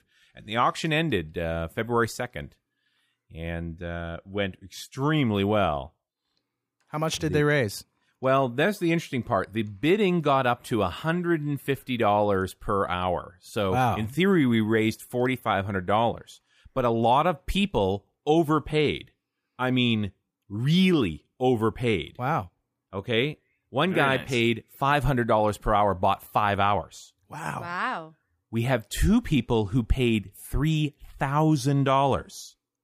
And the auction ended uh, February 2nd and uh, went extremely well. How much did they raise? Well, that's the interesting part. The bidding got up to $150 per hour. So wow. in theory, we raised $4,500, but a lot of people overpaid. I mean, really overpaid. Wow. Okay. One Very guy nice. paid $500 per hour, bought five hours. Wow. Wow. We have two people who paid $3,000 for kidding.